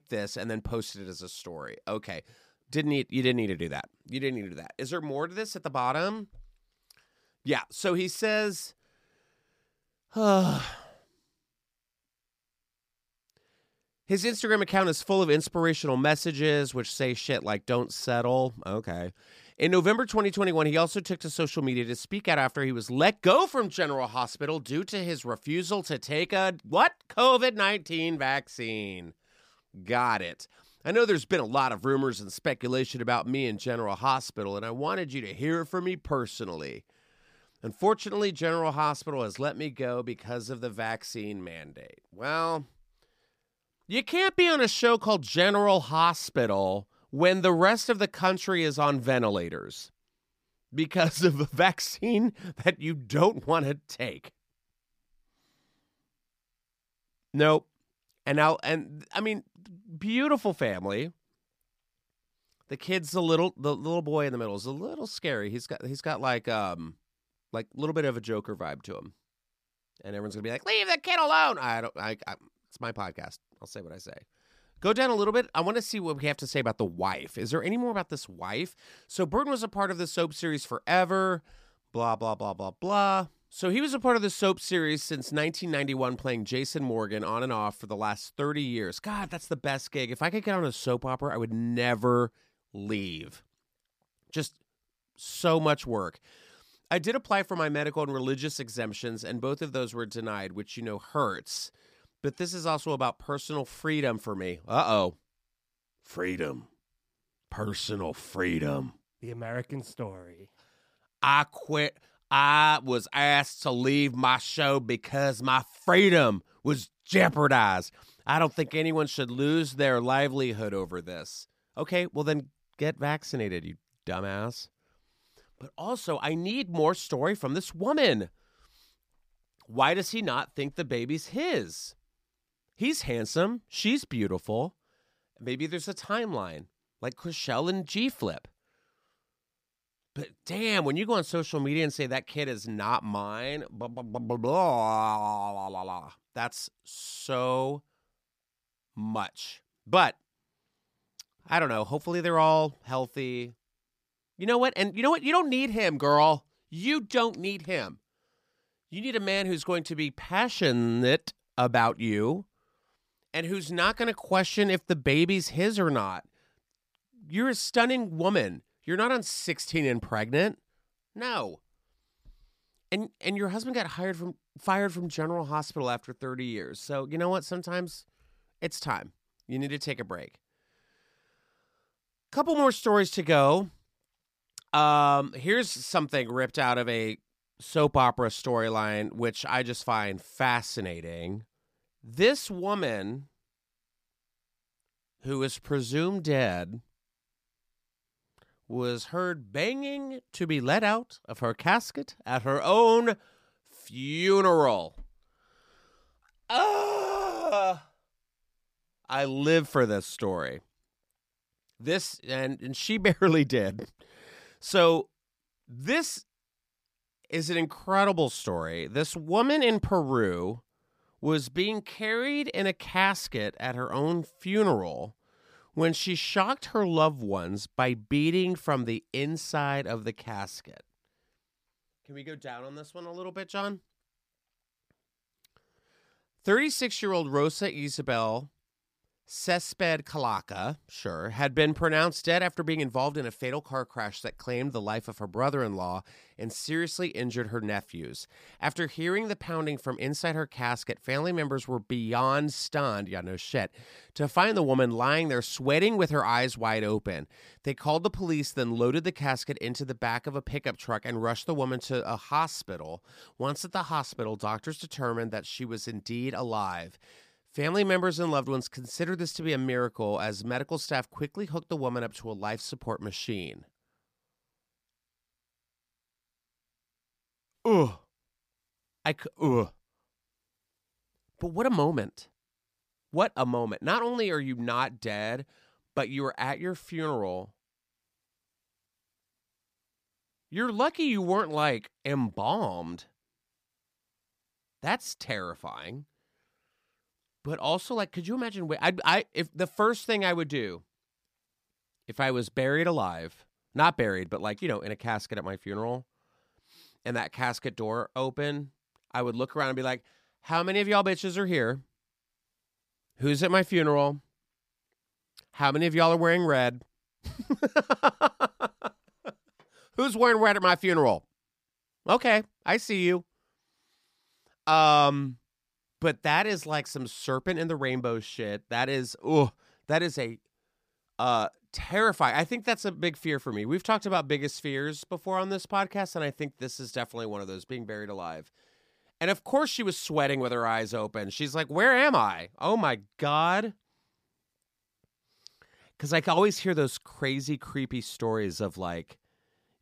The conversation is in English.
this and then posted it as a story okay didn't need, you didn't need to do that you didn't need to do that is there more to this at the bottom yeah so he says oh. his instagram account is full of inspirational messages which say shit like don't settle okay in november 2021 he also took to social media to speak out after he was let go from general hospital due to his refusal to take a what covid-19 vaccine got it i know there's been a lot of rumors and speculation about me in general hospital and i wanted you to hear it from me personally unfortunately general hospital has let me go because of the vaccine mandate well you can't be on a show called General Hospital when the rest of the country is on ventilators because of a vaccine that you don't want to take. Nope. And now, and I mean, beautiful family. The kid's the little, the little boy in the middle is a little scary. He's got, he's got like, um, like a little bit of a Joker vibe to him. And everyone's gonna be like, leave the kid alone. I don't, I, I, it's my podcast. I'll say what I say. Go down a little bit. I want to see what we have to say about the wife. Is there any more about this wife? So, Burton was a part of the soap series forever, blah, blah, blah, blah, blah. So, he was a part of the soap series since 1991, playing Jason Morgan on and off for the last 30 years. God, that's the best gig. If I could get on a soap opera, I would never leave. Just so much work. I did apply for my medical and religious exemptions, and both of those were denied, which you know hurts. But this is also about personal freedom for me. Uh oh. Freedom. Personal freedom. The American story. I quit. I was asked to leave my show because my freedom was jeopardized. I don't think anyone should lose their livelihood over this. Okay, well, then get vaccinated, you dumbass. But also, I need more story from this woman. Why does he not think the baby's his? He's handsome, she's beautiful. Maybe there's a timeline, like Shell and G Flip. But damn, when you go on social media and say that kid is not mine, blah blah blah, blah blah blah blah blah. That's so much. But I don't know. Hopefully they're all healthy. You know what? And you know what? You don't need him, girl. You don't need him. You need a man who's going to be passionate about you. And who's not gonna question if the baby's his or not? You're a stunning woman. You're not on 16 and pregnant. No. And and your husband got hired from fired from General Hospital after 30 years. So you know what? Sometimes it's time. You need to take a break. Couple more stories to go. Um, here's something ripped out of a soap opera storyline, which I just find fascinating. This woman who is presumed dead was heard banging to be let out of her casket at her own funeral. Uh, I live for this story. This, and, and she barely did. So, this is an incredible story. This woman in Peru. Was being carried in a casket at her own funeral when she shocked her loved ones by beating from the inside of the casket. Can we go down on this one a little bit, John? 36 year old Rosa Isabel. Cesped Kalaka, sure, had been pronounced dead after being involved in a fatal car crash that claimed the life of her brother in law and seriously injured her nephews. After hearing the pounding from inside her casket, family members were beyond stunned, yeah, no shit, to find the woman lying there sweating with her eyes wide open. They called the police, then loaded the casket into the back of a pickup truck and rushed the woman to a hospital. Once at the hospital, doctors determined that she was indeed alive. Family members and loved ones consider this to be a miracle, as medical staff quickly hooked the woman up to a life support machine. Ugh, I c- ugh. But what a moment! What a moment! Not only are you not dead, but you are at your funeral. You're lucky you weren't like embalmed. That's terrifying. But also, like, could you imagine? I, I, if the first thing I would do, if I was buried alive—not buried, but like you know, in a casket at my funeral—and that casket door open, I would look around and be like, "How many of y'all bitches are here? Who's at my funeral? How many of y'all are wearing red? Who's wearing red at my funeral?" Okay, I see you. Um. But that is like some serpent in the rainbow shit. That is, oh, that is a uh, terrifying. I think that's a big fear for me. We've talked about biggest fears before on this podcast, and I think this is definitely one of those being buried alive. And of course, she was sweating with her eyes open. She's like, Where am I? Oh my God. Because I always hear those crazy, creepy stories of like,